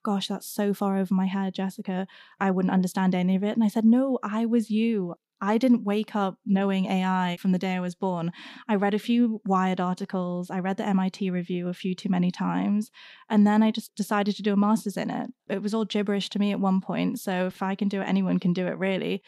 gosh, that's so far over my head, Jessica. I wouldn't understand any of it. And I said, no, I was you. I didn't wake up knowing AI from the day I was born. I read a few Wired articles. I read the MIT review a few too many times. And then I just decided to do a master's in it. It was all gibberish to me at one point. So if I can do it, anyone can do it, really.